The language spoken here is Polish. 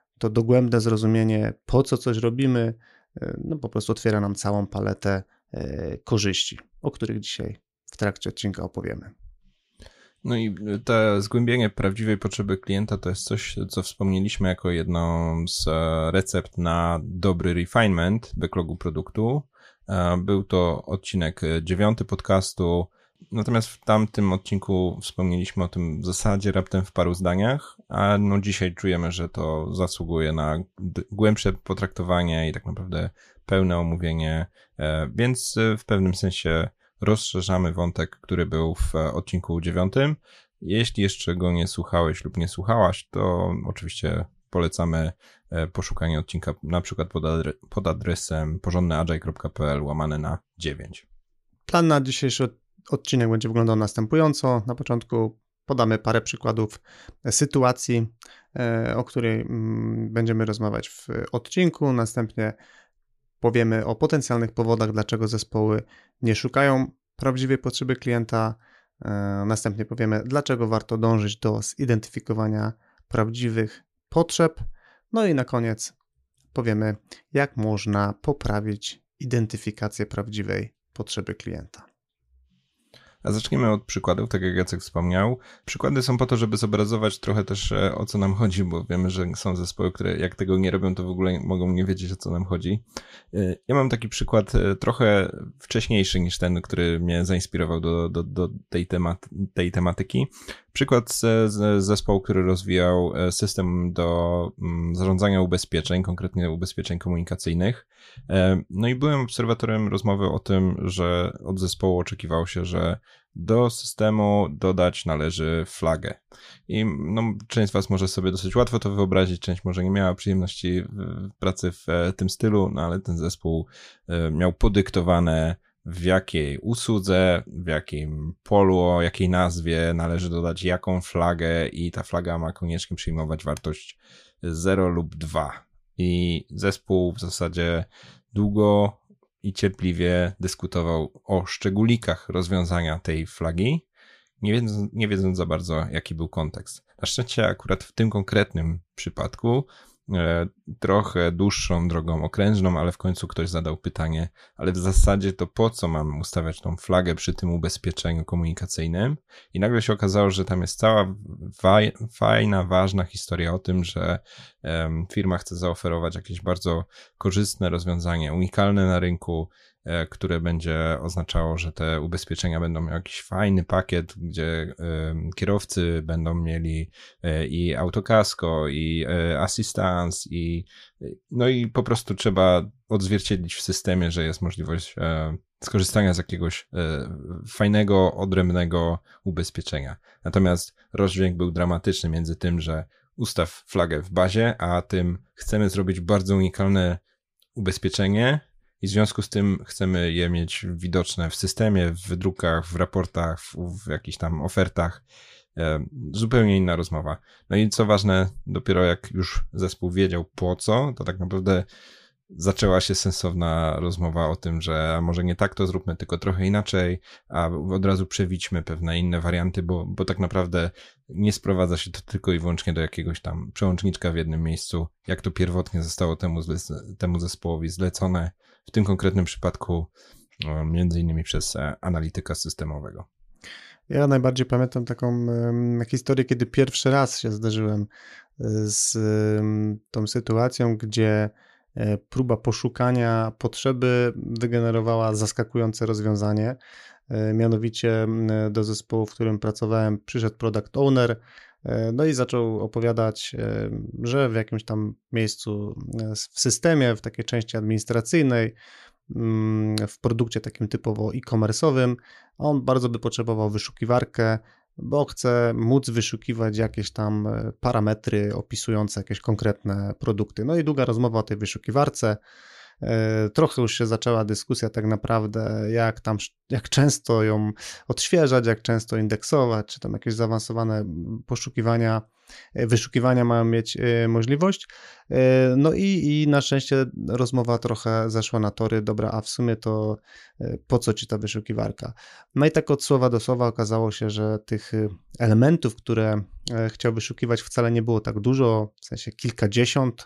to dogłębne zrozumienie, po co coś robimy, no po prostu otwiera nam całą paletę korzyści, o których dzisiaj w trakcie odcinka opowiemy. No i to zgłębienie prawdziwej potrzeby klienta, to jest coś, co wspomnieliśmy jako jedną z recept na dobry refinement backlogu produktu. Był to odcinek dziewiąty podcastu. Natomiast w tamtym odcinku wspomnieliśmy o tym w zasadzie, raptem w paru zdaniach, a no dzisiaj czujemy, że to zasługuje na d- głębsze potraktowanie i tak naprawdę pełne omówienie, więc w pewnym sensie rozszerzamy wątek, który był w odcinku dziewiątym. Jeśli jeszcze go nie słuchałeś lub nie słuchałaś, to oczywiście polecamy poszukanie odcinka na przykład pod, adre- pod adresem porządnyadżai.pl łamane na dziewięć. Plan na dzisiejszy odcinek. Odcinek będzie wyglądał następująco. Na początku podamy parę przykładów sytuacji, o której będziemy rozmawiać w odcinku. Następnie powiemy o potencjalnych powodach, dlaczego zespoły nie szukają prawdziwej potrzeby klienta. Następnie powiemy, dlaczego warto dążyć do zidentyfikowania prawdziwych potrzeb. No i na koniec powiemy, jak można poprawić identyfikację prawdziwej potrzeby klienta. A zaczniemy od przykładów, tak jak Jacek wspomniał. Przykłady są po to, żeby zobrazować trochę też o co nam chodzi, bo wiemy, że są zespoły, które jak tego nie robią, to w ogóle mogą nie wiedzieć o co nam chodzi. Ja mam taki przykład trochę wcześniejszy niż ten, który mnie zainspirował do, do, do tej, tematy, tej tematyki. Przykład z zespołu, który rozwijał system do zarządzania ubezpieczeń, konkretnie ubezpieczeń komunikacyjnych. No i byłem obserwatorem rozmowy o tym, że od zespołu oczekiwał się, że do systemu dodać należy flagę. I no, część z Was może sobie dosyć łatwo to wyobrazić, część może nie miała przyjemności w pracy w tym stylu, no, ale ten zespół miał podyktowane, w jakiej usłudze, w jakim polu, o jakiej nazwie należy dodać jaką flagę i ta flaga ma koniecznie przyjmować wartość 0 lub 2. I zespół w zasadzie długo i cierpliwie dyskutował o szczególikach rozwiązania tej flagi, nie wiedząc, nie wiedząc za bardzo, jaki był kontekst. Na szczęście akurat w tym konkretnym przypadku... Trochę dłuższą drogą okrężną, ale w końcu ktoś zadał pytanie: Ale w zasadzie to po co mam ustawiać tą flagę przy tym ubezpieczeniu komunikacyjnym? I nagle się okazało, że tam jest cała fajna, ważna historia o tym, że firma chce zaoferować jakieś bardzo korzystne rozwiązanie, unikalne na rynku. Które będzie oznaczało, że te ubezpieczenia będą miały jakiś fajny pakiet, gdzie y, kierowcy będą mieli i y, y, autokasko, i y, y, assistance, y, no i po prostu trzeba odzwierciedlić w systemie, że jest możliwość y, skorzystania z jakiegoś y, fajnego, odrębnego ubezpieczenia. Natomiast rozdźwięk był dramatyczny między tym, że ustaw flagę w bazie, a tym chcemy zrobić bardzo unikalne ubezpieczenie. I w związku z tym chcemy je mieć widoczne w systemie, w wydrukach, w raportach, w, w jakichś tam ofertach. E, zupełnie inna rozmowa. No i co ważne, dopiero jak już zespół wiedział po co, to tak naprawdę zaczęła się sensowna rozmowa o tym, że może nie tak to zróbmy, tylko trochę inaczej, a od razu przewidźmy pewne inne warianty, bo, bo tak naprawdę nie sprowadza się to tylko i wyłącznie do jakiegoś tam przełączniczka w jednym miejscu, jak to pierwotnie zostało temu, zle- temu zespołowi zlecone. W tym konkretnym przypadku, między innymi przez analityka systemowego. Ja najbardziej pamiętam taką historię, kiedy pierwszy raz się zdarzyłem z tą sytuacją, gdzie próba poszukania potrzeby wygenerowała zaskakujące rozwiązanie, mianowicie do zespołu, w którym pracowałem przyszedł Product Owner. No, i zaczął opowiadać, że w jakimś tam miejscu w systemie, w takiej części administracyjnej, w produkcie takim typowo e-commerce'owym, on bardzo by potrzebował wyszukiwarkę, bo chce móc wyszukiwać jakieś tam parametry opisujące jakieś konkretne produkty. No, i długa rozmowa o tej wyszukiwarce. Trochę już się zaczęła dyskusja tak naprawdę, jak tam, jak często ją odświeżać, jak często indeksować, czy tam jakieś zaawansowane poszukiwania, wyszukiwania mają mieć możliwość, no i, i na szczęście rozmowa trochę zeszła na tory, dobra, a w sumie to po co ci ta wyszukiwarka? No i tak od słowa do słowa okazało się, że tych elementów, które Chciał wyszukiwać wcale nie było tak dużo, w sensie kilkadziesiąt,